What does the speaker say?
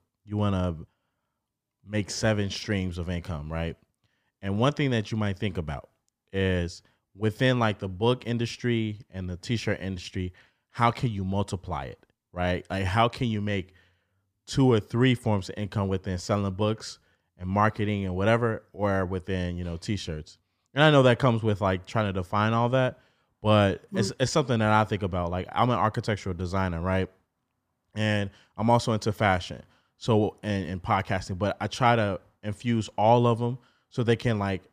you want to make seven streams of income right and one thing that you might think about is within like the book industry and the t-shirt industry how can you multiply it right like how can you make two or three forms of income within selling books and marketing and whatever or within you know t-shirts and i know that comes with like trying to define all that but it's it's something that I think about. Like I'm an architectural designer, right? And I'm also into fashion. So and, and podcasting. But I try to infuse all of them so they can like